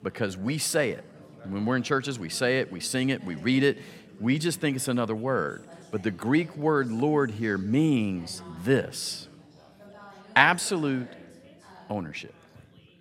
Because we say it. When we're in churches we say it, we sing it, we read it. We just think it's another word, but the Greek word Lord here means this. Absolute ownership.